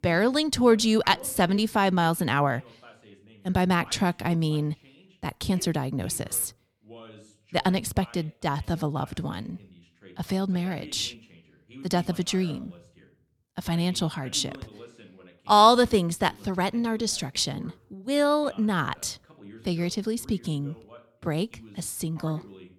barreling towards you at 75 miles an hour and by mac truck i mean that cancer diagnosis the unexpected death of a loved one a failed marriage the death of a dream a financial hardship all the things that threaten our destruction will not Figuratively speaking, break a single